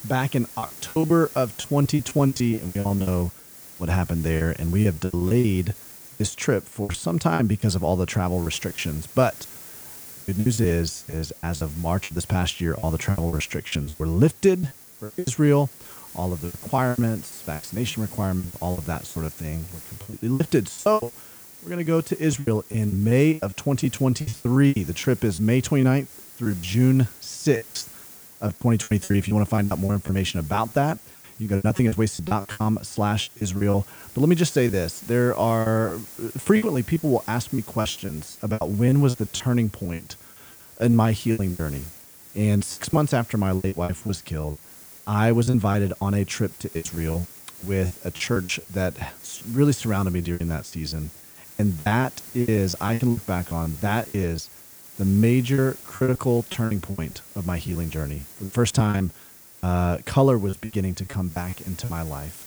back in October of 2020, and we all know what happened there. And we have delayed this trip for some time because of all the travel restrictions, but. The good news is is as of March of this past year all the travel restrictions were lifted for Israel. All of the requirements, vaccination requirements, all of that sort of thing were completely lifted. So, we're going to go to Israel in May of 2023. The trip is May 29th through June 6th of 2023. If you want to find out more information about that, you can go to nothingiswasted.com slash israel but let me just say this there are frequently people will ask me questions about when was the turning point in my healing journey and six months after my late wife was killed i was invited on a trip to israel with a church that really surrounded me during that season and that is i can look back on that is the major critical turning point of my healing journey for the first time uh, color was beginning to come back into my life.